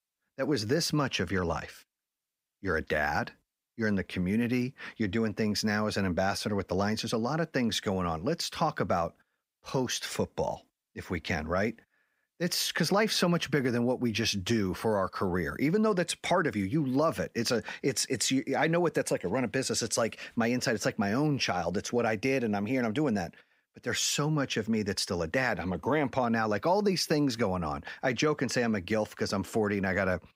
That was this much of your life. You're a dad. You're in the community. You're doing things now as an ambassador with the Lions. There's a lot of things going on. Let's talk about post-football, if we can, right? It's because life's so much bigger than what we just do for our career. Even though that's part of you, you love it. It's a it's it's you I know what that's like, a run of business. It's like my inside, it's like my own child. It's what I did, and I'm here and I'm doing that. But there's so much of me that's still a dad. I'm a grandpa now, like all these things going on. I joke and say I'm a GILF because I'm 40 and I got, a,